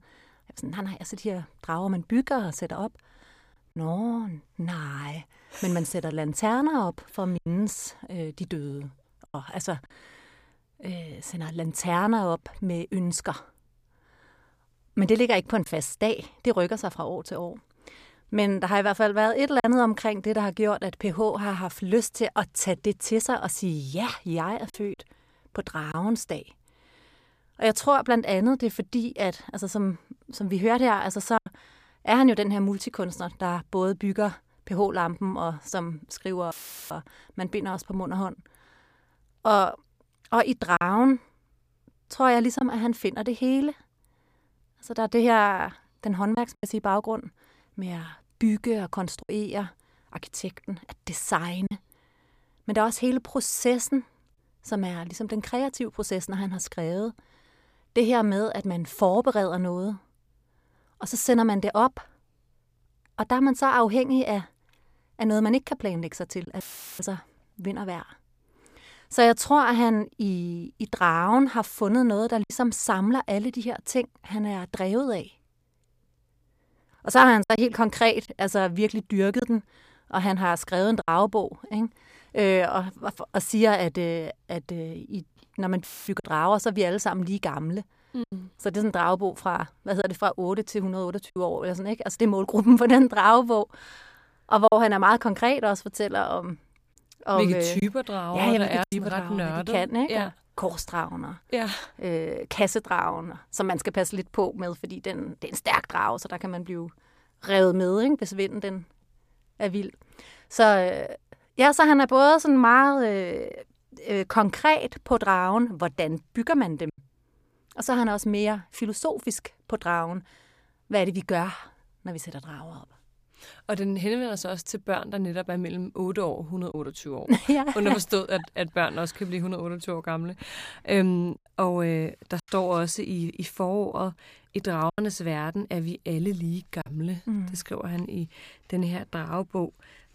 Jeg var sådan, nej, nej altså de her drager, man bygger og sætter op. Nå, nej. Men man sætter lanterner op for at mindes øh, de døde. Og altså, øh, sender lanterner op med ønsker. Men det ligger ikke på en fast dag. Det rykker sig fra år til år. Men der har i hvert fald været et eller andet omkring det, der har gjort, at PH har haft lyst til at tage det til sig og sige, ja, jeg er født på dragens dag. Og jeg tror at blandt andet, det er fordi, at altså, som, som vi hørte her, altså, så er han jo den her multikunstner, der både bygger PH-lampen og som skriver, man binder også på mund og hånd. Og, og i dragen tror jeg ligesom, at han finder det hele. Altså der er det her, den håndværksmæssige baggrund med bygge og konstruere, arkitekten at designe. Men der er også hele processen, som er ligesom den kreative proces, når han har skrevet. Det her med, at man forbereder noget, og så sender man det op, og der er man så afhængig af, af noget, man ikke kan planlægge sig til, altså vind og vejr. Så jeg tror, at han i, i dragen har fundet noget, der ligesom samler alle de her ting, han er drevet af. Og så har han så helt konkret altså virkelig dyrket den, og han har skrevet en dragebog, ikke? Øh, og, og siger, at, at, at, at, at når man bygger drager, så er vi alle sammen lige gamle. Mm. Så det er sådan en dragebog fra, hvad hedder det, fra 8 til 128 år, eller sådan, ikke altså det er målgruppen for den dragebog. Og hvor han er meget konkret og også fortæller om, om hvilke typer øh, drager, der er, ja, der typer er sådan en række nørde. Kan, ikke? Ja, og korsdragende, ja. Øh, kassedragende, som man skal passe lidt på med, fordi den, det er en stærk drage, så der kan man blive revet med, ikke? hvis vinden den er vild. Så ja, så han er både sådan meget øh, øh, konkret på dragen, hvordan bygger man dem, og så er han også mere filosofisk på dragen, hvad er det, vi gør, når vi sætter drager op. Og den henvender sig også til børn der netop er mellem 8 år og 128 år. har ja. at at børn også kan blive 128 år gamle. Øhm, og øh, der står også i i foråret i dragernes verden er vi alle lige gamle. Mm. Det skriver han i den her dragebog.